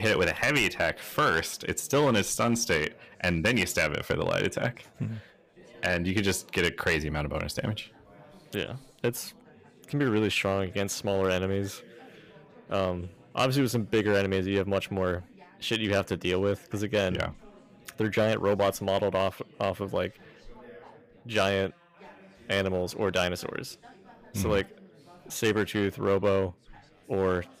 hit it with a heavy attack first it's still in its stun state and then you stab it for the light attack mm-hmm. and you can just get a crazy amount of bonus damage yeah it's can be really strong against smaller enemies um obviously with some bigger enemies you have much more shit you have to deal with because again yeah they're giant robots modeled off off of like giant animals or dinosaurs mm-hmm. so like saber tooth robo or